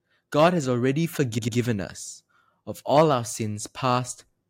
God has already forgiven us of all our sins, past,